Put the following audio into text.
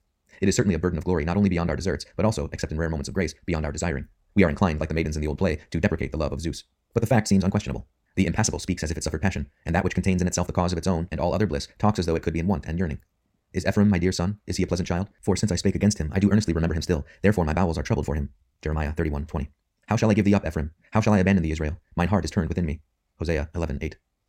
It is certainly a burden of glory not only beyond our deserts, but also, except in rare moments of grace, beyond our desiring. We are inclined, like the maidens in the old play, to deprecate the love of Zeus. But the fact seems unquestionable. The impassible speaks as if it suffered passion, and that which contains in itself the cause of its own and all other bliss talks as though it could be in want and yearning. Is Ephraim my dear son? Is he a pleasant child? For since I spake against him, I do earnestly remember him still, therefore my bowels are troubled for him. Jeremiah thirty one twenty. How shall I give thee up, Ephraim? How shall I abandon thee Israel? Mine heart is turned within me. Hosea eleven eight.